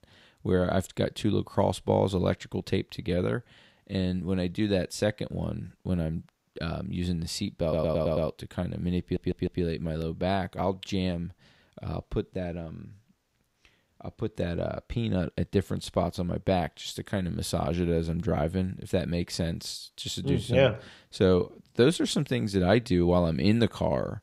where I've got two little cross balls electrical tape together and when I do that second one when I'm um using the seat belt to kind of manipulate my low back I'll jam I'll uh, put that um I will put that uh, peanut at different spots on my back just to kind of massage it as I am driving. If that makes sense, just to do mm, something. Yeah. So those are some things that I do while I am in the car